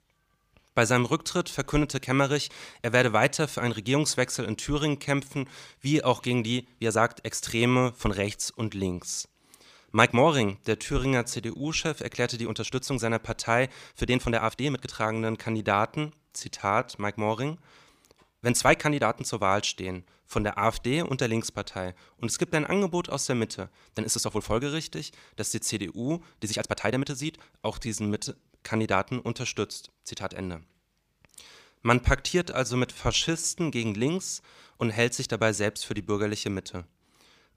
Bei seinem Rücktritt verkündete Kemmerich, er werde weiter für einen Regierungswechsel in Thüringen kämpfen, wie auch gegen die, wie er sagt, Extreme von rechts und links. Mike Moring, der Thüringer CDU-Chef, erklärte die Unterstützung seiner Partei für den von der AfD mitgetragenen Kandidaten. Zitat Mike Moring. Wenn zwei Kandidaten zur Wahl stehen, von der AfD und der Linkspartei, und es gibt ein Angebot aus der Mitte, dann ist es doch wohl folgerichtig, dass die CDU, die sich als Partei der Mitte sieht, auch diesen Mitte... Kandidaten unterstützt. Zitat Ende. Man paktiert also mit Faschisten gegen Links und hält sich dabei selbst für die bürgerliche Mitte.